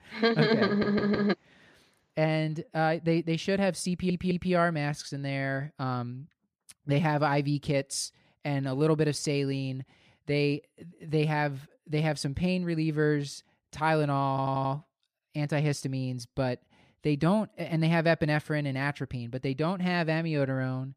and uh, they, they should have CPR masks in there. Um, they have iv kits and a little bit of saline they, they, have, they have some pain relievers tylenol antihistamines but they don't and they have epinephrine and atropine but they don't have amiodarone